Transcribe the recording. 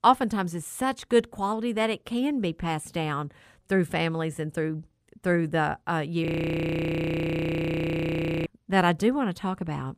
oftentimes is such good quality that it can be passed down through families and through through the uh, years. that I do want to talk about